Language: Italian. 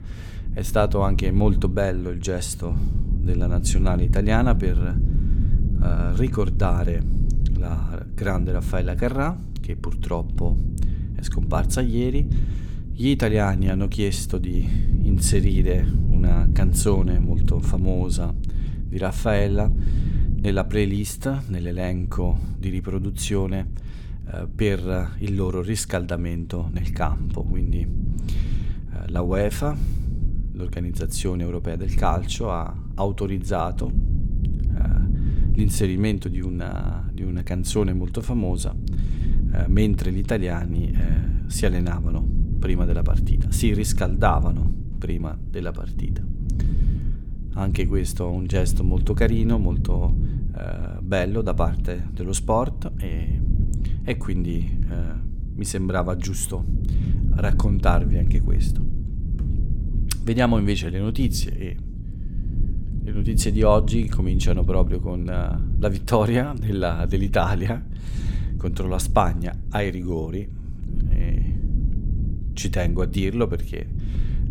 è stato anche molto bello il gesto della nazionale italiana per eh, ricordare la grande Raffaella Carrà, che purtroppo è scomparsa ieri. Gli italiani hanno chiesto di inserire una canzone molto famosa di Raffaella nella playlist, nell'elenco di riproduzione eh, per il loro riscaldamento nel campo. Quindi eh, la UEFA, l'Organizzazione Europea del Calcio, ha autorizzato eh, l'inserimento di una, di una canzone molto famosa eh, mentre gli italiani eh, si allenavano prima della partita, si riscaldavano prima della partita. Anche questo è un gesto molto carino, molto... Uh, bello da parte dello sport e, e quindi uh, mi sembrava giusto raccontarvi anche questo. Vediamo invece le notizie e le notizie di oggi cominciano proprio con uh, la vittoria della, dell'Italia contro la Spagna ai rigori e ci tengo a dirlo perché